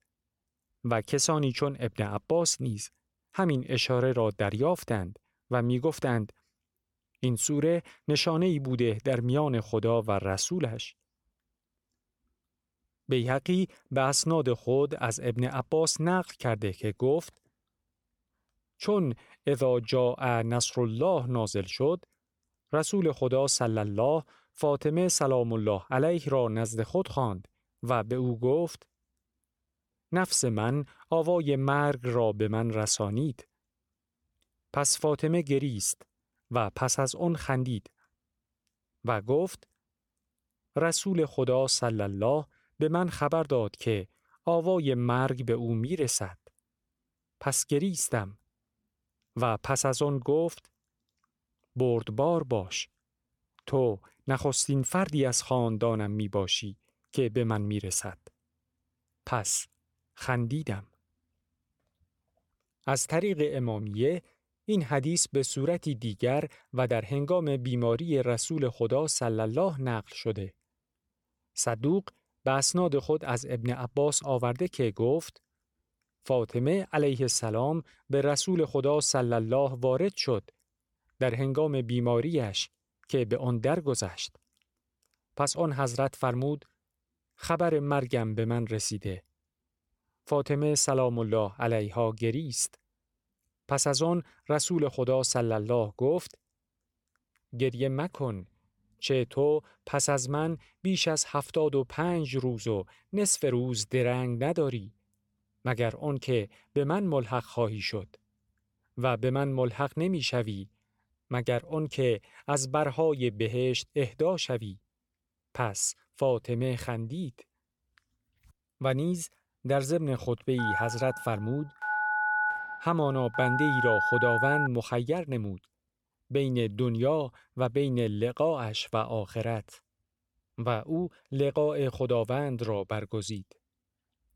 و کسانی چون ابن عباس نیز همین اشاره را دریافتند و می گفتند این سوره نشانه ای بوده در میان خدا و رسولش به حقی به اسناد خود از ابن عباس نقل کرده که گفت چون اذا جاء نصر الله نازل شد رسول خدا صلی الله فاطمه سلام الله علیه را نزد خود خواند و به او گفت نفس من آوای مرگ را به من رسانید پس فاطمه گریست و پس از آن خندید و گفت رسول خدا صلی الله به من خبر داد که آوای مرگ به او میرسد پس گریستم و پس از آن گفت بردبار باش تو نخستین فردی از خاندانم میباشی که به من میرسد پس خندیدم. از طریق امامیه، این حدیث به صورتی دیگر و در هنگام بیماری رسول خدا صلی الله نقل شده. صدوق به اسناد خود از ابن عباس آورده که گفت فاطمه علیه السلام به رسول خدا صلی الله وارد شد در هنگام بیماریش که به آن درگذشت. پس آن حضرت فرمود خبر مرگم به من رسیده. فاطمه سلام الله علیها گریست پس از آن رسول خدا صلی الله گفت گریه مکن چه تو پس از من بیش از هفتاد و پنج روز و نصف روز درنگ نداری مگر آنکه به من ملحق خواهی شد و به من ملحق نمی شوی مگر آنکه از برهای بهشت اهدا شوی پس فاطمه خندید و نیز در ضمن خطبه ای حضرت فرمود همانا بنده ای را خداوند مخیر نمود بین دنیا و بین لقاش و آخرت و او لقاء خداوند را برگزید